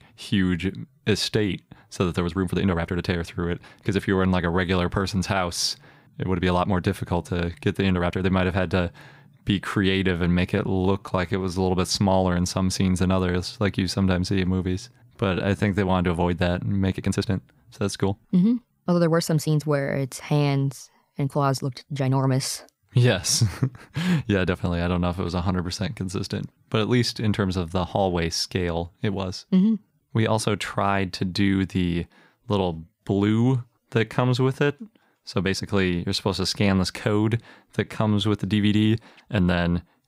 huge estate so that there was room for the Indoraptor to tear through it because if you were in like a regular person's house, it would be a lot more difficult to get the Indoraptor. They might have had to Creative and make it look like it was a little bit smaller in some scenes than others, like you sometimes see in movies. But I think they wanted to avoid that and make it consistent, so that's cool. Mm-hmm. Although there were some scenes where its hands and claws looked ginormous. Yes, yeah, definitely. I don't know if it was 100% consistent, but at least in terms of the hallway scale, it was. Mm-hmm. We also tried to do the little blue that comes with it so basically you're supposed to scan this code that comes with the dvd and then